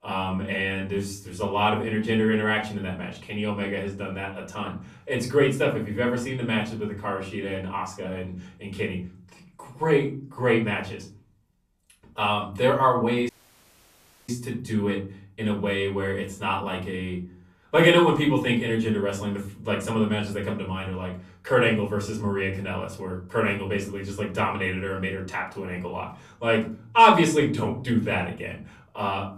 Um and there's there's a lot of intergender interaction in that match. Kenny Omega has done that a ton. It's great stuff. If you've ever seen the matches with Akarashita and Asuka and, and Kenny. Great, great matches. Um there are ways to do it in a way where it's not like a like, I know when people think intergender wrestling, the like some of the matches that come to mind are like Kurt Angle versus Maria Canellis, where Kurt Angle basically just like dominated her and made her tap to an ankle lock. Like, obviously, don't do that again. Uh,